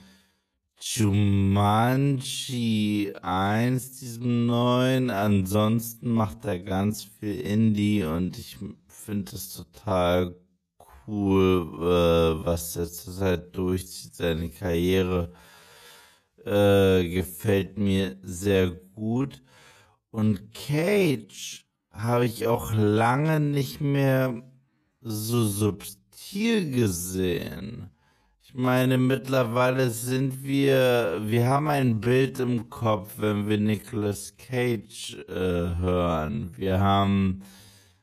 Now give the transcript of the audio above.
Jumanji 1, diesem neuen. Ansonsten macht er ganz viel Indie und ich finde das total cool, was er zurzeit durchzieht. Seine Karriere äh, gefällt mir sehr gut. Und Cage habe ich auch lange nicht mehr so subtil gesehen. Ich meine, mittlerweile sind wir, wir haben ein Bild im Kopf, wenn wir Nicholas Cage äh, hören. Wir haben